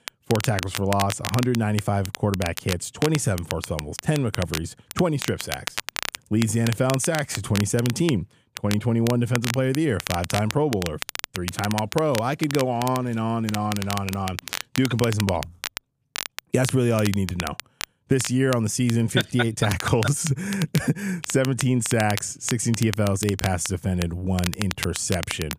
Four tackles for loss, 195 quarterback hits, 27 forced fumbles, 10 recoveries, 20 strip sacks. Leads the NFL in sacks to 2017, 2021 Defensive Player of the Year, five time Pro Bowler, three time All Pro. I could go on and on and on and on and on. Do play complacent ball. That's really all you need to know. This year on the season, 58 tackles, 17 sacks, 16 TFLs, eight passes defended, one interception.